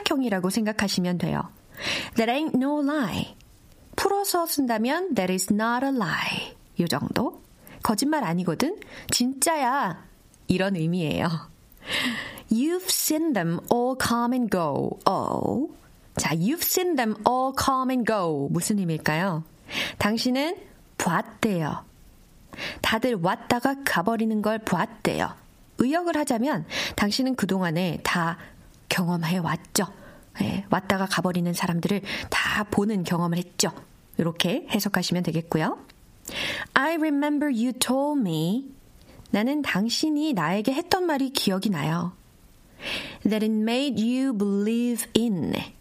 생각하시면 돼요. That ain't no lie. 풀어서 쓴다면 That is not a lie. 이 정도. 거짓말 아니거든. 진짜야. 이런 의미예요. You've seen them all come and go. Oh. 자, you've seen them all come and go. 무슨 의미일까요? 당신은 봤대요. 다들 왔다가 가버리는 걸 봤대요. 의역을 하자면, 당신은 그동안에 다 경험해 왔죠. 네, 왔다가 가버리는 사람들을 다 보는 경험을 했죠. 이렇게 해석하시면 되겠고요. I remember you told me 나는 당신이 나에게 했던 말이 기억이 나요. That it made you believe in.